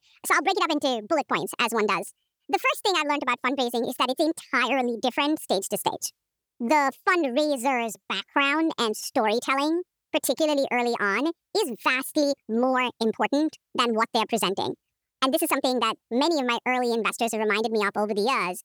so i'll break it up into bullet points as one does the first thing i've learned about fundraising is that it's entirely different stage to stage the fundraisers background and storytelling particularly early on is vastly more important than what they're presenting and this is something that Many of my early investors have reminded me of over the years